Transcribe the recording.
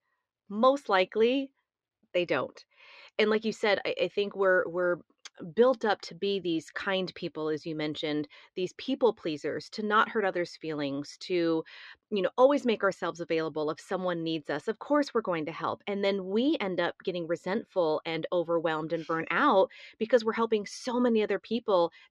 most likely. They don't. And like you said, I, I think we're we're built up to be these kind people, as you mentioned, these people pleasers, to not hurt others' feelings, to, you know, always make ourselves available. If someone needs us, of course we're going to help. And then we end up getting resentful and overwhelmed and burnt out because we're helping so many other people